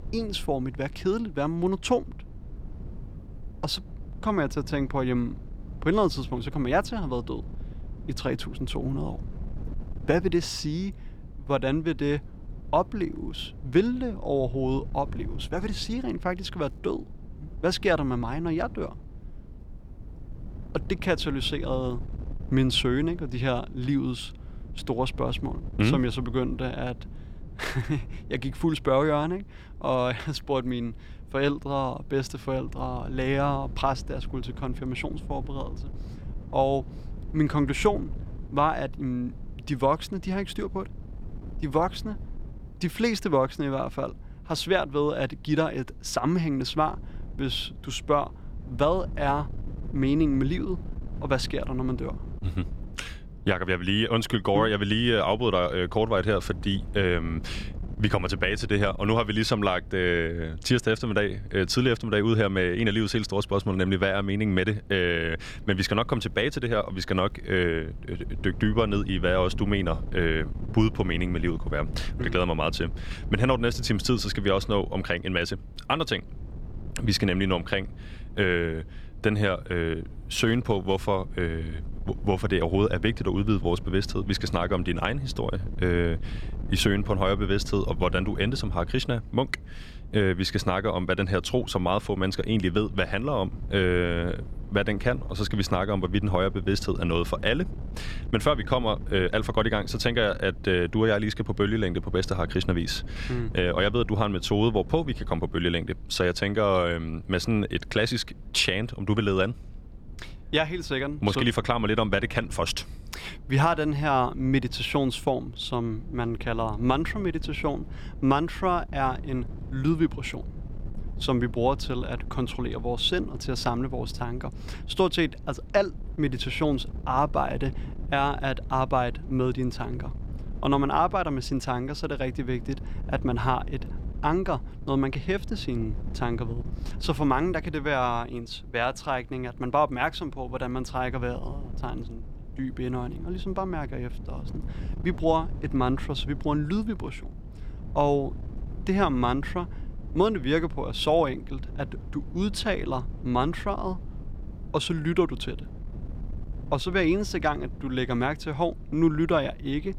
ensformigt, være kedeligt, være monotomt. Og så kommer jeg til at tænke på, at jamen, på et eller andet tidspunkt, så kommer jeg til at have været død i 3.200 år. Hvad vil det sige? Hvordan vil det opleves? Vil det overhovedet opleves? Hvad vil det sige rent faktisk at være død? Hvad sker der med mig, når jeg dør? Og det katalyserede min søgning og de her livets store spørgsmål, mm. som jeg så begyndte at. jeg gik fuld ikke? og jeg har mine forældre bedste bedsteforældre, læger og præst, der skulle til konfirmationsforberedelse. Og min konklusion var, at de voksne, de har ikke styr på det. De voksne, de fleste voksne i hvert fald, har svært ved at give dig et sammenhængende svar, hvis du spørger, hvad er meningen med livet, og hvad sker der, når man dør? Jacob, jeg vil lige Undskyld, Gora. jeg vil lige afbryde dig kortvejt her, fordi øh, vi kommer tilbage til det her, og nu har vi ligesom lagt øh, tirsdag eftermiddag, øh, tidlig eftermiddag, ud her med en af livets helt store spørgsmål, nemlig hvad er meningen med det? Æh, men vi skal nok komme tilbage til det her, og vi skal nok øh, dykke dybere ned i, hvad også du mener øh, bud på mening med livet kunne være. Og mm-hmm. det glæder jeg mig meget til. Men hen over den næste times tid, så skal vi også nå omkring en masse andre ting. Vi skal nemlig nå omkring. Øh, den her øh, søgen på hvorfor øh, hvorfor det overhovedet er vigtigt at udvide vores bevidsthed, vi skal snakke om din egen historie øh, i søgen på en højere bevidsthed og hvordan du endte som har Krishna munk Øh, vi skal snakke om, hvad den her tro, som meget få mennesker egentlig ved, hvad handler om, øh, hvad den kan. Og så skal vi snakke om, hvorvidt den højere bevidsthed er noget for alle. Men før vi kommer øh, alt for godt i gang, så tænker jeg, at øh, du og jeg lige skal på bølgelængde på bedste Har Krishna mm. øh, Og jeg ved, at du har en metode, hvorpå vi kan komme på bølgelængde. Så jeg tænker øh, med sådan et klassisk chant, om du vil lede an. Ja, helt sikkert. Måske så... lige forklare mig lidt om, hvad det kan først. Vi har den her meditationsform, som man kalder mantra-meditation. Mantra er en lydvibration, som vi bruger til at kontrollere vores sind og til at samle vores tanker. Stort set altså alt meditationsarbejde er at arbejde med dine tanker. Og når man arbejder med sine tanker, så er det rigtig vigtigt, at man har et anker, noget man kan hæfte sine tanker ved. Så for mange, der kan det være ens vejrtrækning, at man bare er opmærksom på, hvordan man trækker vejret og tager en sådan dyb indånding og ligesom bare mærker efter. Og sådan. Vi bruger et mantra, så vi bruger en lydvibration. Og det her mantra måden det virker på er så enkelt at du udtaler mantraet og så lytter du til det og så hver eneste gang at du lægger mærke til hov, nu lytter jeg ikke